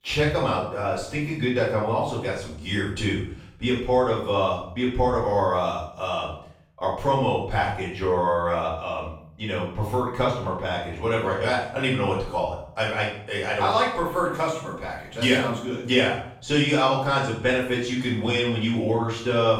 check them out uh, stinkingood.com we also got some gear too be a part of uh, be a part of our uh, uh, our promo package or our uh, um, you know, preferred customer package, whatever. I, I don't even know what to call it. I I, I not I like preferred customer package. That yeah. sounds good. Yeah. So you all kinds of benefits you can win when you order